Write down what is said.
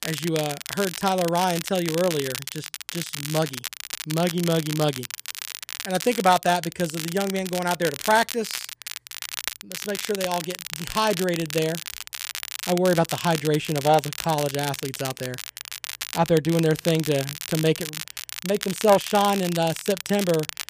As you uh, heard Tyler Ryan tell you earlier, just just muggy, muggy, muggy, muggy. And I think about that because of the young men going out there to practice. Let's make sure they all get dehydrated there. I worry about the hydration of all the college athletes out there, out there doing their thing to to make it make themselves shine in uh, September.